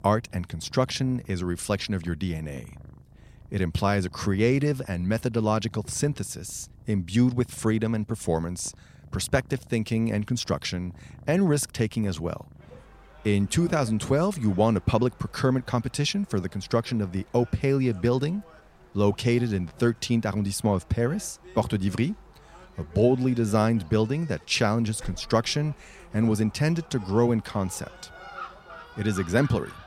art and construction is a reflection of your DNA. It implies a creative and methodological synthesis imbued with freedom and performance, perspective thinking and construction, and risk taking as well. In 2012, you won a public procurement competition for the construction of the Opelia building, located in the 13th arrondissement of Paris, Porte d'Ivry, a boldly designed building that challenges construction and was intended to grow in concept. It is exemplary.